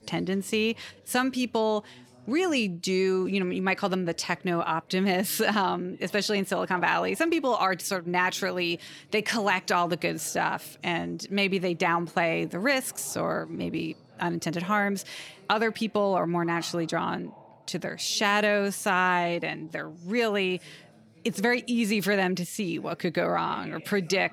tendency. Some people, Really do, you know, you might call them the techno optimists, um, especially in Silicon Valley. Some people are sort of naturally, they collect all the good stuff and maybe they downplay the risks or maybe unintended harms. Other people are more naturally drawn to their shadow side and they're really, it's very easy for them to see what could go wrong or